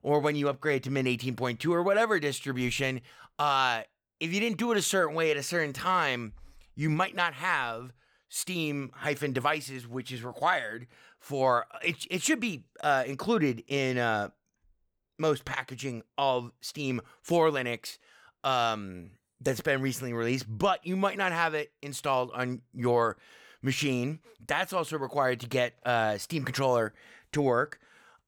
or when you upgrade to min eighteen point two or whatever distribution uh if you didn't do it a certain way at a certain time, you might not have steam hyphen devices which is required for it it should be uh included in uh most packaging of steam for linux um that's been recently released, but you might not have it installed on your machine. That's also required to get a Steam controller to work.